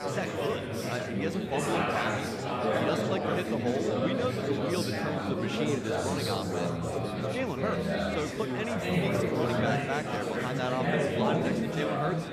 he's that good. I, he has a fumbling problem. He doesn't like to hit the hole. We know that the wheel that turns the machine of this running offense is Jalen Hurts. So put any decent running back back there behind that offensive line next to Jalen Hurts.